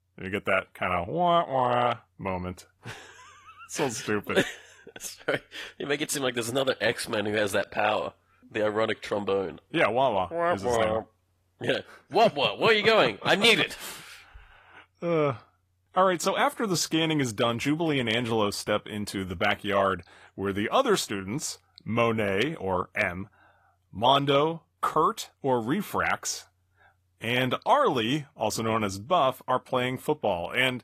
And you get that kind of wah wah moment. so stupid. you make it seem like there's another X Men who has that power the ironic trombone. Yeah, wah wah. Wah wah. Yeah, what, what, where are you going? I'm needed. Uh, all right, so after the scanning is done, Jubilee and Angelo step into the backyard where the other students, Monet, or M, Mondo, Kurt, or Refrax, and Arlie, also known as Buff, are playing football. And